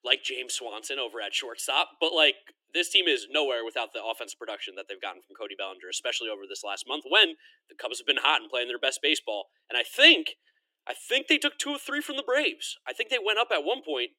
like James Swanson over at shortstop. But like this team is nowhere without the offensive production that they've gotten from Cody Bellinger, especially over this last month when the Cubs have been hot and playing their best baseball. And I think I think they took two or three from the Braves. I think they went up at one point.